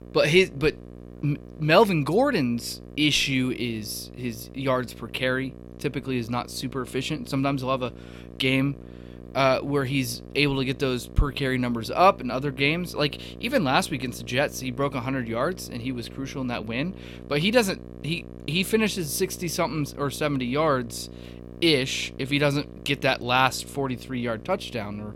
But his but Melvin Gordon's issue is his yards per carry typically is not super efficient. Sometimes he'll have a game. Uh where he's able to get those per carry numbers up in other games, like even last week in the Jets he broke hundred yards and he was crucial in that win, but he doesn't he, he finishes sixty somethings or seventy yards ish if he doesn't get that last forty three yard touchdown or